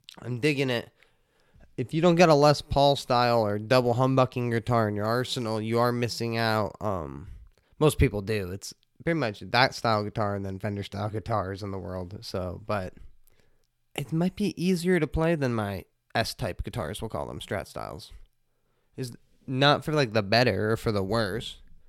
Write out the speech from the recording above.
I'm digging it. If you don't get a Les Paul style or double humbucking guitar in your arsenal, you are missing out. Um, most people do. It's pretty much that style guitar, and then Fender style guitars in the world. So, but it might be easier to play than my S type guitars. We'll call them Strat styles. Is not for like the better or for the worse.